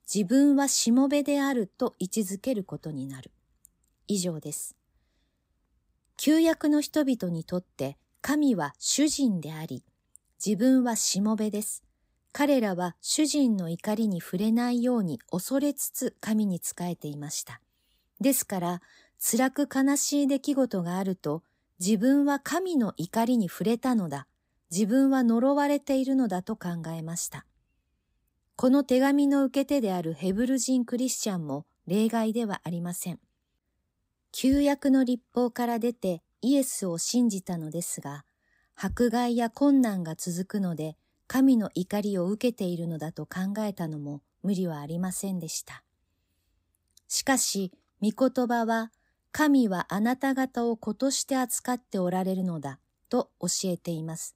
自分はしもべであると位置づけることになる。以上です。旧約の人々にとって神は主人であり、自分はしもべです。彼らは主人の怒りに触れないように恐れつつ神に仕えていました。ですから辛く悲しい出来事があると自分は神の怒りに触れたのだ。自分は呪われているのだと考えました。この手紙の受け手であるヘブル人クリスチャンも例外ではありません。旧約の立法から出てイエスを信じたのですが、迫害や困難が続くので、神の怒りを受けているのだと考えたのも無理はありませんでした。しかし、御言葉は、神はあなた方を子として扱っておられるのだと教えています